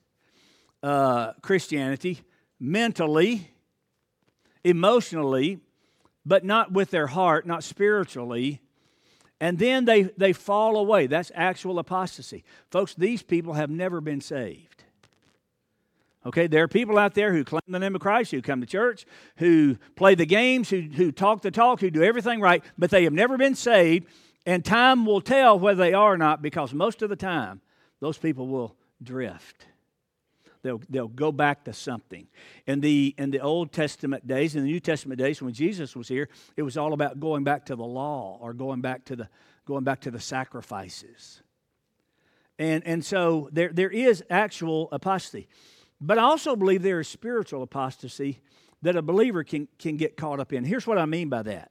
uh, Christianity mentally, emotionally, but not with their heart, not spiritually. And then they, they fall away. That's actual apostasy. Folks, these people have never been saved. Okay, there are people out there who claim the name of Christ, who come to church, who play the games, who, who talk the talk, who do everything right, but they have never been saved. And time will tell whether they are or not because most of the time, those people will drift. They'll, they'll go back to something. In the, in the Old Testament days, in the New Testament days, when Jesus was here, it was all about going back to the law or going back to the, going back to the sacrifices. And, and so there, there is actual apostasy. But I also believe there is spiritual apostasy that a believer can, can get caught up in. Here's what I mean by that